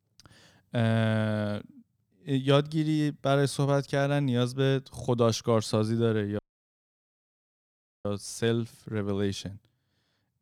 یادگیری برای صحبت کردن نیاز به خداشکار داره یا self revelation